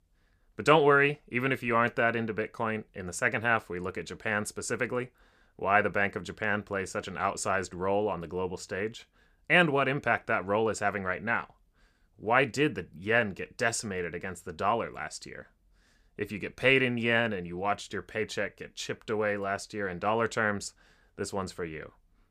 But don't worry, even if you aren't that into Bitcoin, in the second half we look at Japan specifically, why the Bank of Japan plays such an outsized role on the global stage, and what impact that role is having right now. Why did the yen get decimated against the dollar last year? If you get paid in yen and you watched your paycheck get chipped away last year in dollar terms, this one's for you.